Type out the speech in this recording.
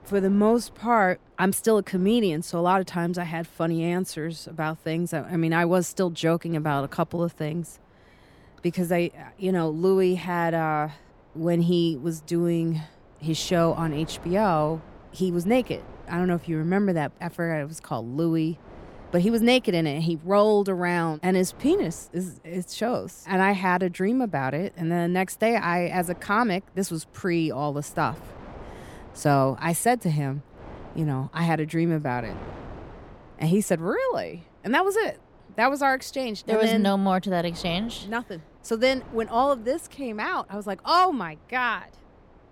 for the most part, I'm still a comedian, so a lot of times I had funny answers about things. I mean, I was still joking about a couple of things because I you know, Louis had uh when he was doing his show on HBO, he was naked. I don't know if you remember that I forgot it was called Louie, but he was naked in it and he rolled around and his penis is it shows. And I had a dream about it. And then the next day I, as a comic, this was pre-all the stuff. So I said to him. You know, I had a dream about it. And he said, Really? And that was it. That was our exchange. There, there was then, no more to that exchange? Nothing. So then, when all of this came out, I was like, Oh my God.